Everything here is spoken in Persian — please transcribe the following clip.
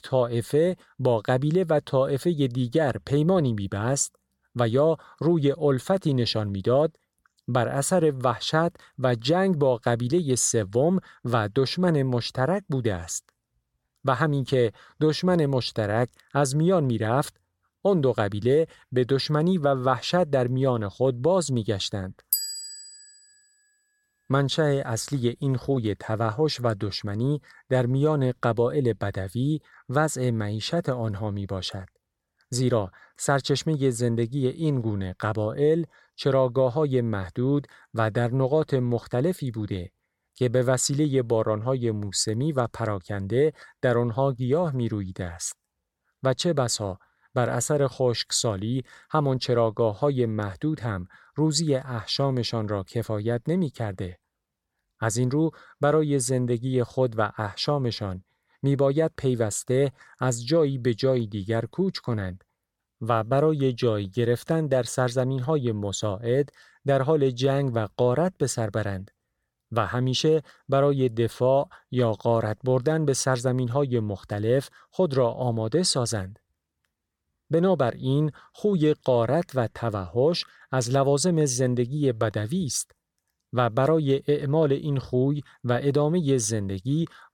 طائفه با قبیله و طائفه دیگر پیمانی میبست و یا روی الفتی نشان میداد بر اثر وحشت و جنگ با قبیله سوم و دشمن مشترک بوده است و همین که دشمن مشترک از میان میرفت آن دو قبیله به دشمنی و وحشت در میان خود باز میگشتند منشأ اصلی این خوی توحش و دشمنی در میان قبایل بدوی وضع معیشت آنها می باشد. زیرا سرچشمه زندگی این گونه قبایل چراگاه های محدود و در نقاط مختلفی بوده که به وسیله بارانهای موسمی و پراکنده در آنها گیاه می رویده است. و چه بسا بر اثر خشکسالی همان چراگاه های محدود هم روزی احشامشان را کفایت نمیکرده. از این رو برای زندگی خود و احشامشان می باید پیوسته از جایی به جایی دیگر کوچ کنند و برای جای گرفتن در سرزمین های مساعد در حال جنگ و قارت به سر برند و همیشه برای دفاع یا قارت بردن به سرزمین های مختلف خود را آماده سازند. این خوی قارت و توحش از لوازم زندگی بدوی است. و برای اعمال این خوی و ادامه زندگی